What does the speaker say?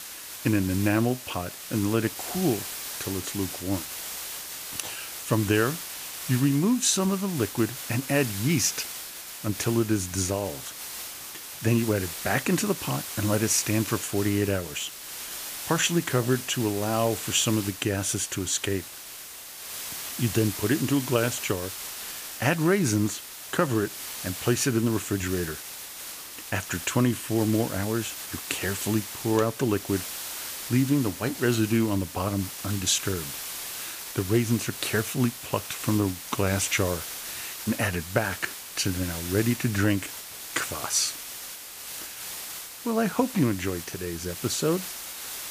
in an enameled pot and let it cool till it's lukewarm. From there, you remove some of the liquid and add yeast until it is dissolved. Then you add it back into the pot and let it stand for forty eight hours, partially covered to allow for some of the gases to escape you then put it into a glass jar, add raisins, cover it, and place it in the refrigerator. after 24 more hours, you carefully pour out the liquid, leaving the white residue on the bottom undisturbed. the raisins are carefully plucked from the glass jar and added back to the now ready to drink kvass. well, i hope you enjoyed today's episode.